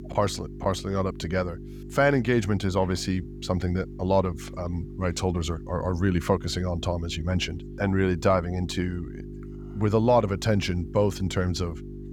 parcel- parceling it up together, fan engagement is obviously something that a lot of um, rights holders are, are, are really focusing on, Tom, as you mentioned, and really diving into with a lot of attention, both in terms of